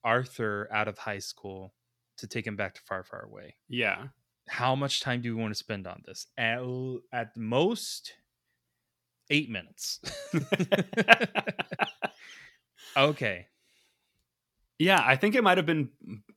arthur out of high school to take him back to far far away yeah how much time do we want to spend on this? At, at most, eight minutes. okay. Yeah, I think it might have been.